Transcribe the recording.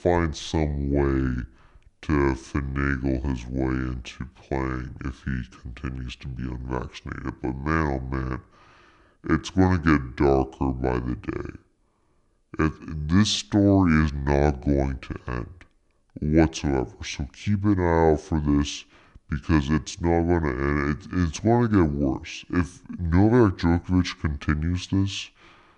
some way. To finagle his way into playing if he continues to be unvaccinated. But man, oh man, it's going to get darker by the day. This story is not going to end whatsoever. So keep an eye out for this because it's not going to end. It's going to get worse. If Novak Djokovic continues this,